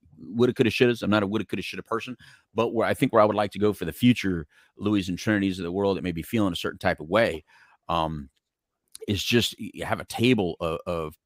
Woulda, coulda, shoulda. I'm not a woulda, coulda, shoulda person, but where I think where I would like to go for the future, Louis and Trinities of the world that may be feeling a certain type of way, um, is just you have a table of, of